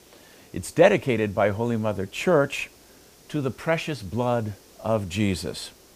It's dedicated by Holy Mother Church to the precious blood of Jesus.